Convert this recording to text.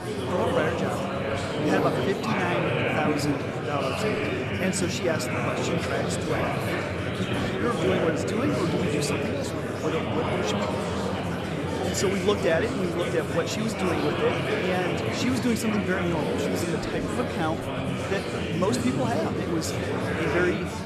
from a prior job. It had about $59,000 in it. And so she asked the question Travis, do I keep, keep it here doing what it's doing, or do we do something else with it? What, what, what should we do? And so we looked at it and we looked at what she was doing with it. And she was doing something very normal. She was in the type of account that most people have. It was a very